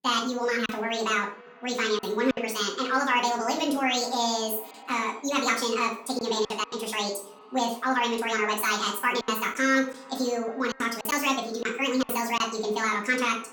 that you will not have to worry about refinancing 100%. And all of our available inventory is, uh, you have the option of taking advantage of that interest rate with all of our inventory on our website at spartaninvest.com. If you want to talk to a sales rep, if you do not currently have a sales rep, you can fill out a contract